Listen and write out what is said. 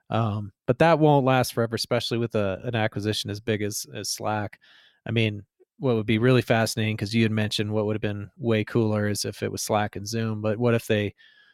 Um, But that won't last forever, especially with a, an acquisition as big as, as Slack. I mean, what would be really fascinating because you had mentioned what would have been way cooler is if it was Slack and Zoom. But what if they?